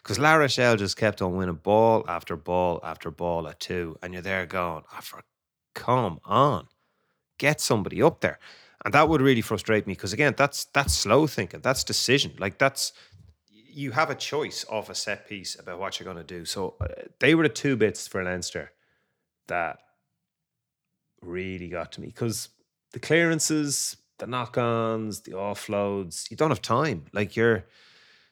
La Rochelle just kept on winning ball after ball after ball at two, and you're there going, oh, for, come on, get somebody up there. And that would really frustrate me because again, that's that's slow thinking. That's decision. Like that's you have a choice of a set piece about what you're going to do. So uh, they were the two bits for Leinster that really got to me because the clearances, the knock ons, the offloads. You don't have time. Like you're